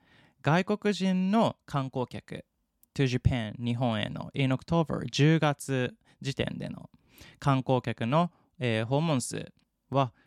外国人の観光客 To Japan、日本への In October、10月時点での観光客の訪問数は